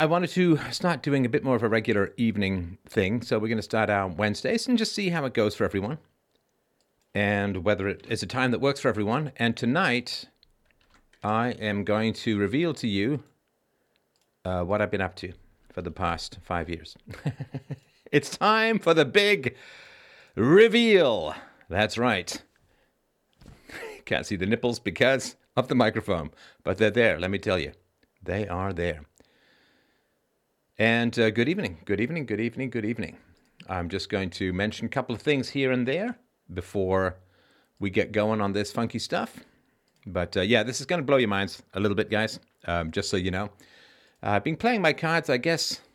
i wanted to start doing a bit more of a regular evening thing, so we're going to start our wednesdays and just see how it goes for everyone and whether it's a time that works for everyone. and tonight, i am going to reveal to you uh, what i've been up to for the past five years. it's time for the big reveal. that's right. can't see the nipples because of the microphone, but they're there. let me tell you. they are there and uh, good evening good evening good evening good evening i'm just going to mention a couple of things here and there before we get going on this funky stuff but uh, yeah this is going to blow your minds a little bit guys um, just so you know uh, i've been playing my cards i guess